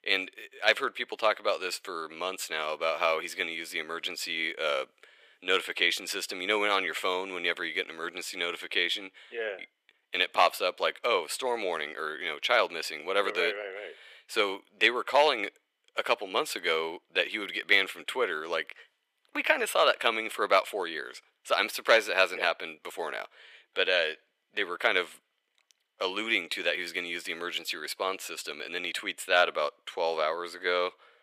and I've heard people talk about this for months now about how he's going to use the emergency uh, notification system. You know, when on your phone, whenever you get an emergency notification, yeah, and it pops up like, oh, storm warning or you know, child missing, whatever right, the. Right, right, right. So they were calling a couple months ago that he would get banned from Twitter. Like we kind of saw that coming for about four years. So I'm surprised it hasn't yeah. happened before now, but uh, they were kind of. Alluding to that, he was going to use the emergency response system. And then he tweets that about 12 hours ago.